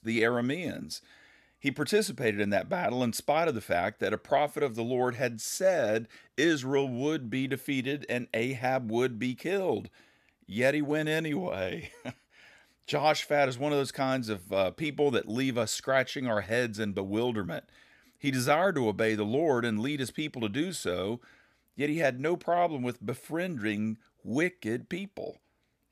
the Arameans. He participated in that battle in spite of the fact that a prophet of the Lord had said Israel would be defeated and Ahab would be killed. Yet he went anyway. Jehoshaphat is one of those kinds of uh, people that leave us scratching our heads in bewilderment. He desired to obey the Lord and lead his people to do so, yet he had no problem with befriending wicked people.